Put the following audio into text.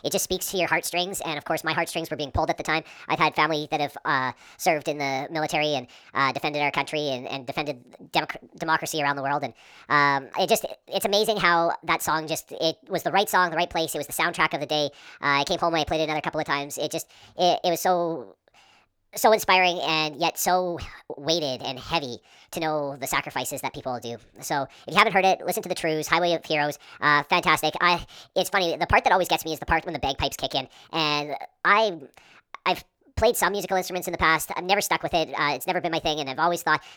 it just speaks to your heartstrings and of course my heartstrings were being pulled at the time i've had family that have uh, served in the military and uh, defended our country and, and defended democ- democracy around the world and um, it just it's amazing how that song just it was the right song the right place it was the soundtrack of the day uh, i came home and i played it another couple of times it just it, it was so so inspiring and yet so weighted and heavy to know the sacrifices that people do so if you haven't heard it listen to the Trues, highway of heroes uh fantastic i it's funny the part that always gets me is the part when the bagpipes kick in and i i've played some musical instruments in the past. I've never stuck with it. Uh, it's never been my thing, and I've always thought